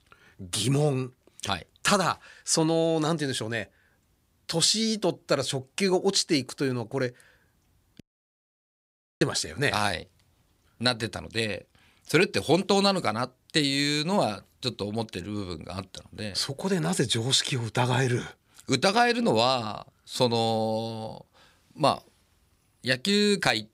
。疑問はい、ただ、そのなんていうんでしょうね年取ったら食器が落ちていくというのはこれてましたよね、はい、なってたのでそれって本当なのかなっていうのはちょっと思ってる部分があったのでそこでなぜ常識を疑える疑えるのはその、まあ、野球界